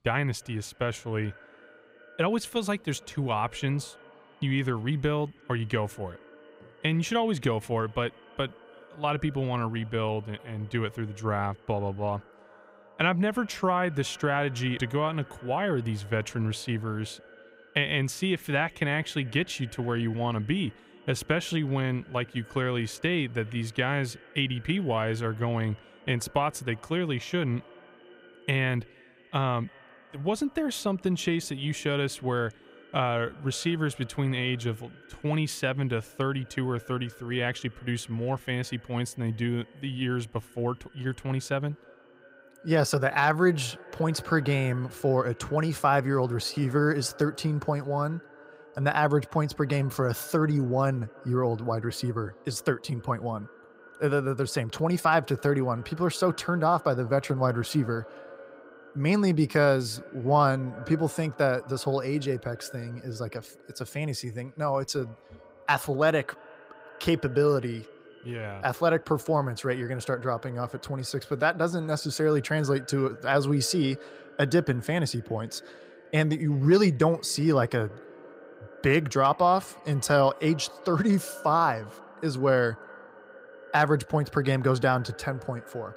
dynasty especially it always feels like there's two options you either rebuild or you go for it and you should always go for it but but a lot of people want to rebuild and do it through the draft blah blah blah and i've never tried the strategy to go out and acquire these veteran receivers and see if that can actually get you to where you want to be especially when like you clearly state that these guys ADP wise are going in spots that they clearly shouldn't and um wasn't there something chase that you showed us where uh, receivers between the age of 27 to 32 or 33 actually produce more fantasy points than they do the years before t- year 27 yeah, so the average points per game for a twenty-five-year-old receiver is thirteen point one, and the average points per game for a thirty-one-year-old wide receiver is thirteen point one. They're the same. Twenty-five to thirty-one. People are so turned off by the veteran wide receiver, mainly because one, people think that this whole age apex thing is like a it's a fantasy thing. No, it's an athletic capability yeah, athletic performance rate, you're going to start dropping off at 26, but that doesn't necessarily translate to, as we see a dip in fantasy points and that you really don't see like a big drop off until age 35 is where average points per game goes down to